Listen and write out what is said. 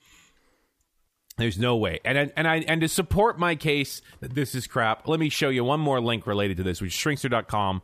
There's no way. And I, and I, and to support my case that this is crap, let me show you one more link related to this, which